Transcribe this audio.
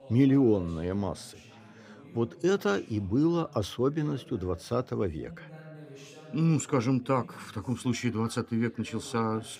миллионные массы, вот это и было особенностью 20 века. Ну, скажем так, в таком случае 20 век начался с